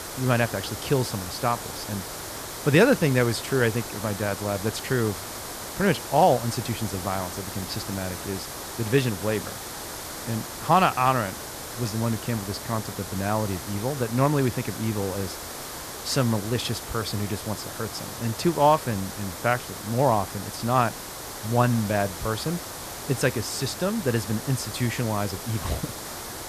we might have to actually kill someone to stop this and but the other thing that was true I think of my dad's lab that's true of pretty much all institutions of violence that become systematic is the division of labor. And Hannah Arendt was the one who came up with this concept of the banality of evil that normally we think of evil as some malicious person who just wants to hurt someone. And too often in fact more often it's not one bad person. It's like a system that has been institutionalized of evil,